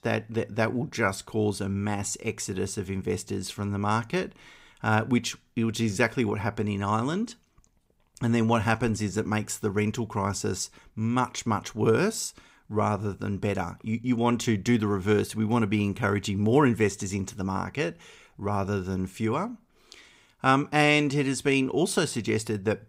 that, that that will just cause a mass exodus of investors from the market, uh, which, which is exactly what happened in Ireland. And then what happens is it makes the rental crisis much, much worse rather than better, you, you want to do the reverse. we want to be encouraging more investors into the market rather than fewer. Um, and it has been also suggested that